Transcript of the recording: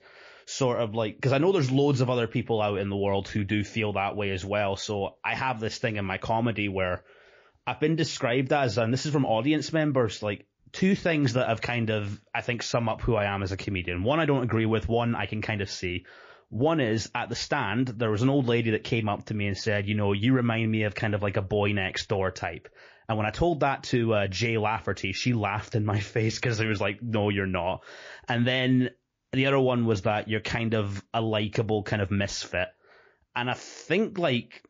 Sort of like, because I know there's loads of other people out in the world who do feel that way as well. So I have this thing in my comedy where I've been described as, and this is from audience members, like two things that have kind of, I think, sum up who I am as a comedian. One I don't agree with, one I can kind of see. One is at the stand, there was an old lady that came up to me and said, You know, you remind me of kind of like a boy next door type. And when I told that to uh, Jay Lafferty, she laughed in my face because it was like, No, you're not. And then the other one was that you're kind of a likable kind of misfit. And I think, like,